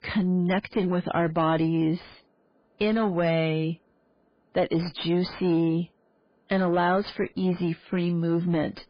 connecting with our bodies in a way? That is juicy and allows for easy free movement.